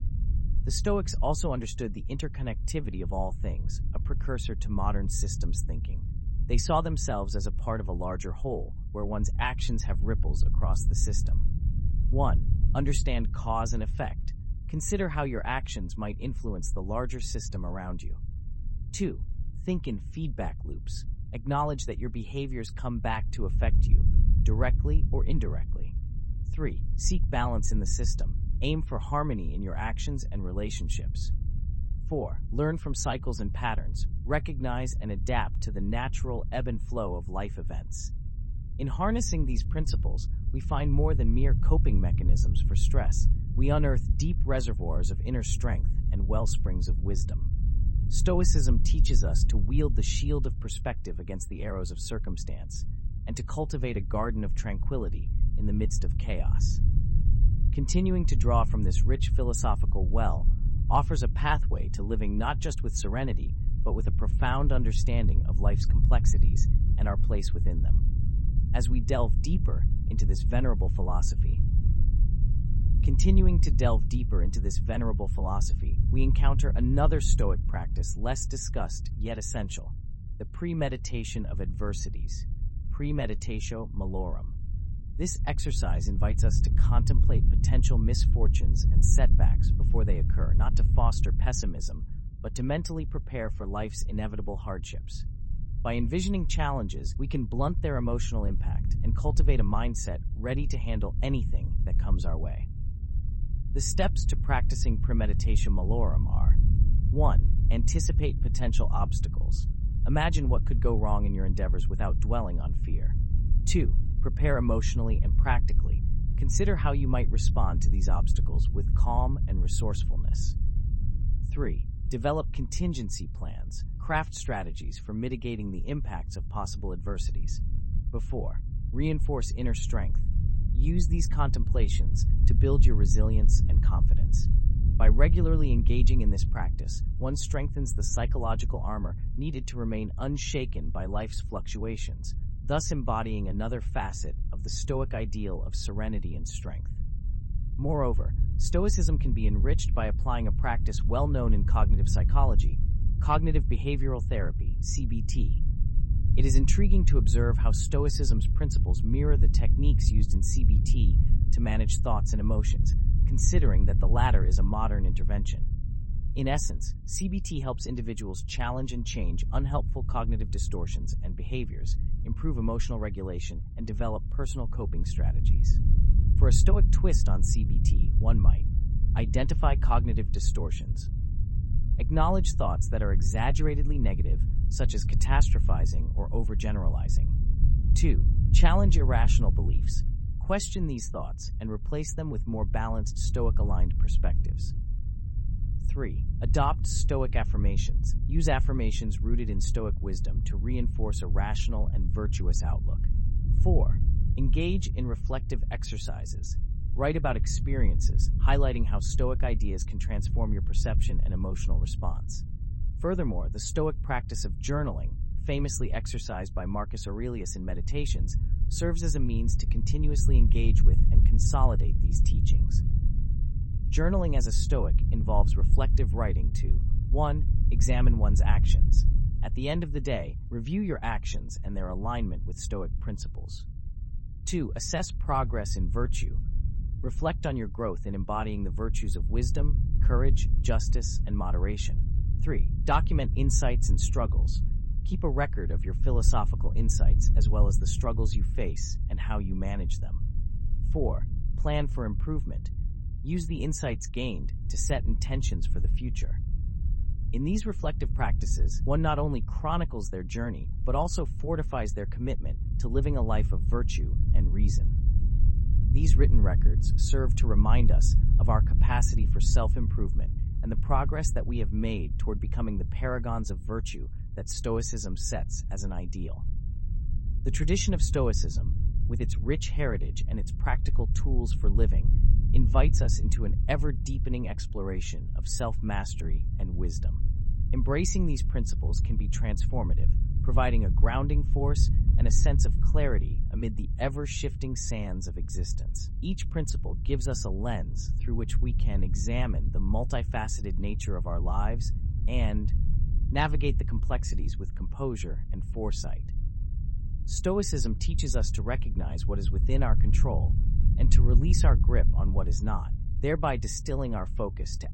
The Stoics also understood the interconnectivity of all things, a precursor to modern systems thinking. They saw themselves as a part of a larger whole where one's actions have ripples across the system. 1. Understand cause and effect. Consider how your actions might influence the larger system around you. 2. Think in feedback loops. Acknowledge that your behaviors come back to affect you, directly or indirectly. 3. Seek balance in the system. Aim for harmony in your actions and relationships. 4. Learn from cycles and patterns. Recognize and adapt to the natural ebb and flow of life events. In harnessing these principles, we find more than mere coping mechanisms for stress, we unearth deep reservoirs of inner strength and wellsprings of wisdom. Stoicism teaches us to wield the shield of perspective against the arrows of circumstance and to cultivate a garden of tranquility in the midst of chaos. Continuing to draw from this rich philosophical well offers a pathway to living not just with serenity, but with a profound understanding of life's complexities and our place within them. As we delve deeper, into this venerable philosophy. Continuing to delve deeper into this venerable philosophy, we encounter another Stoic practice less discussed yet essential the premeditation of adversities. Premeditatio malorum. This exercise invites us to contemplate potential misfortunes and setbacks before they occur, not to foster pessimism, but to mentally prepare for life's inevitable hardships. By envisioning challenges, we can blunt their emotional impact and cultivate a mindset ready to handle anything that comes our way. The steps to practicing premeditation malorum are 1. Anticipate potential obstacles. Imagine what could go wrong in your endeavors without dwelling on fear. 2. Prepare emotionally and practically. Consider how you might respond to these obstacles with calm and resourcefulness. 3. Develop contingency plans, craft strategies for mitigating the impacts of possible adversities. Before, reinforce inner strength. Use these contemplations to build your resilience and confidence. By regularly engaging in this practice, one strengthens the psychological armor needed to remain unshaken by life's fluctuations, thus, embodying another facet of the Stoic ideal of serenity and strength. Moreover, Stoicism can be enriched by applying a practice well known in cognitive psychology, cognitive behavioral therapy, CBT. It is intriguing to observe how Stoicism's principles mirror the techniques used in CBT to manage thoughts and emotions, considering that the latter is a modern intervention. In essence, CBT helps individuals challenge and change unhelpful cognitive distortions and behaviors, improve emotional regulation, and develop personal coping strategies. For a Stoic twist on CBT, one might identify cognitive distortions, acknowledge thoughts that are exaggeratedly negative, such as catastrophizing or overgeneralizing. 2. Challenge irrational beliefs, question these thoughts and replace them with more balanced Stoic aligned perspectives. 3. Adopt Stoic affirmations, use affirmations rooted in Stoic wisdom to reinforce a rational and virtuous outlook. 4. Engage in reflective exercises. Write about experiences, highlighting how Stoic ideas can transform your perception and emotional response. Furthermore, the Stoic practice of journaling, famously exercised by Marcus Aurelius in Meditations, serves as a means to continuously engage with and consolidate these teachings. Journaling as a Stoic involves reflective writing to 1. Examine one's actions. At the end of the day, review your actions and their alignment with Stoic principles. 2. Assess progress in virtue. Reflect on your growth in embodying the virtues of wisdom, courage, justice, and moderation. 3. Document insights and struggles. Keep a record of your philosophical insights as well as the struggles you face and how you manage them. 4. Plan for improvement. Use the insights gained to set intentions for the future. In these reflective practices, one not only chronicles their journey, but also fortifies their commitment to living a life of virtue and reason. These written records serve to remind us of our capacity for self-improvement and the progress that we have made toward becoming the paragons of virtue that Stoicism sets as an ideal. The tradition of Stoicism, with its rich heritage and its practical tools for living, invites us into an ever-deepening exploration of self-mastery and wisdom. Embracing these principles can be transformative, providing a grounding force and a sense of clarity amid the ever-shifting sands of existence. Each principle gives us a lens through which we can examine the multifaceted nature of our lives and navigate the complexities with composure and foresight. Stoicism teaches us to recognize what is within our control and to release our grip on what is not, thereby distilling our focus to